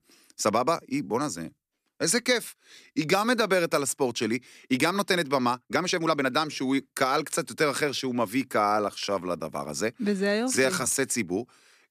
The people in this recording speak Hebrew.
סבבה? היא, בואנה זה... איזה כיף. היא גם מדברת על הספורט שלי, היא גם נותנת במה, גם יושב מולה בן אדם שהוא קהל קצת יותר אחר, שהוא מביא קהל עכשיו לדבר הזה. וזה היותר. זה היום. יחסי ציבור.